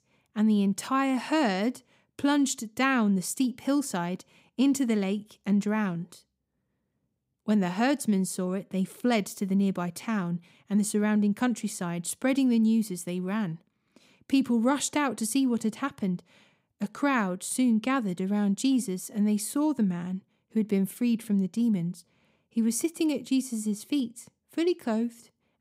and the entire herd plunged down the steep hillside into the lake and drowned. When the herdsmen saw it, they fled to the nearby town and the surrounding countryside, spreading the news as they ran. People rushed out to see what had happened. A crowd soon gathered around Jesus, and they saw the man who had been freed from the demons. He was sitting at Jesus' feet, fully clothed